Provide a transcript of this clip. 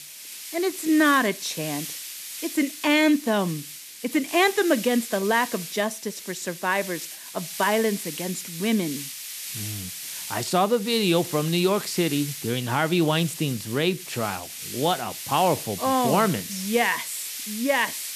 And it's not a chant. It's an anthem. It's an anthem against the lack of justice for survivors of violence against women. Mm. I saw the video from New York City during Harvey Weinstein's rape trial. What a powerful performance. Oh, yes, yes.